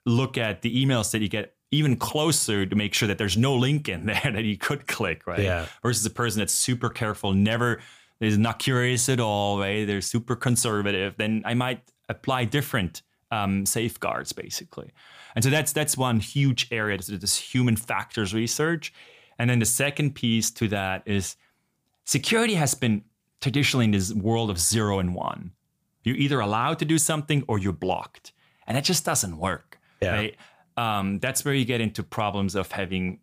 look at the emails that you get. Even closer to make sure that there's no link in there that you could click, right? Yeah. Versus a person that's super careful, never is not curious at all, right? They're super conservative, then I might apply different um, safeguards, basically. And so that's that's one huge area, to do this human factors research. And then the second piece to that is security has been traditionally in this world of zero and one. You're either allowed to do something or you're blocked, and it just doesn't work. Yeah. Right? Um, that's where you get into problems of having